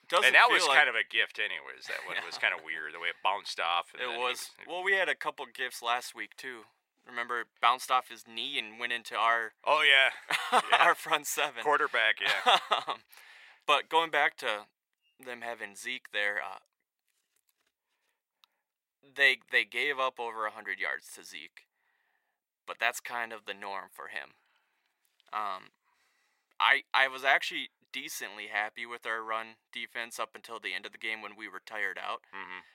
And that feel was like... kind of a gift, anyways. That was, yeah. was kind of weird the way it bounced off. And it was just, it well, was... we had a couple gifts last week too. Remember, it bounced off his knee and went into our oh yeah, yeah. our front seven quarterback. Yeah, um, but going back to them having Zeke there. Uh, they they gave up over hundred yards to Zeke, but that's kind of the norm for him. Um, I I was actually decently happy with our run defense up until the end of the game when we were tired out. Mm-hmm.